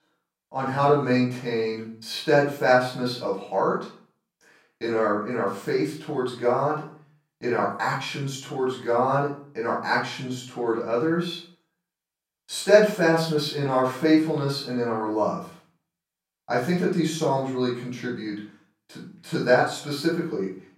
On how to maintain steadfastness of heart in our, in our faith towards God, in our actions towards God, in our actions toward others, steadfastness in our faithfulness and in our love. I think that these Psalms really contribute to, to that specifically.